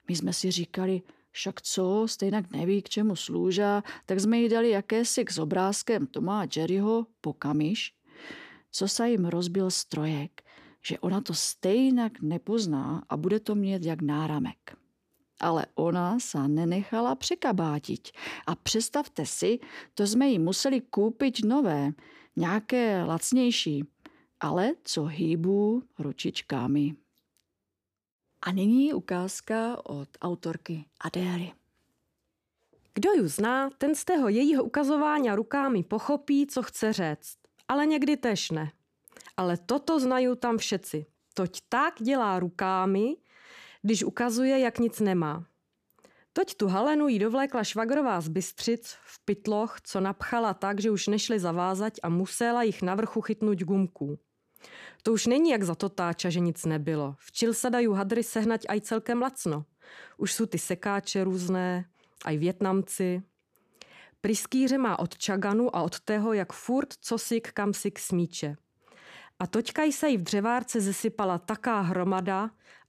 My jsme si říkali, však co, stejně neví, k čemu slůžá, tak jsme jí dali jakési k obrázkem Tomáše, a Jerryho po kamiš. Co se jim rozbil strojek, že ona to stejně nepozná a bude to mít jak náramek. Ale ona se nenechala překabátit. A představte si, to jsme jí museli koupit nové, nějaké lacnější, ale co hýbu ručičkami. A nyní ukázka od autorky Adéry. Kdo ju zná, ten z tého jejího ukazování rukámi pochopí, co chce říct. Ale někdy tež ne. Ale toto znají tam všetci. Toť tak dělá rukámi, když ukazuje, jak nic nemá. Toť tu halenu jí dovlékla švagrová z Bystřic v pytloch, co napchala tak, že už nešli zavázat a musela jich vrchu chytnout gumku. To už není jak za to táča, že nic nebylo. V čil se dají hadry sehnat aj celkem lacno. Už jsou ty sekáče různé, aj větnamci. Priskýře má od čaganu a od tého, jak furt, co si k smíče. A toďka se jí v dřevárce zesypala taká hromada,